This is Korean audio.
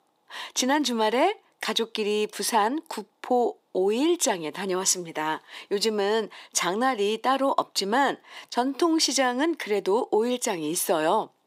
지난 주말에 가족끼리 부산 국포 5일장에 다녀왔습니다. 요즘은 장날이 따로 없지만 전통시장은 그래도 5일장이 있어요.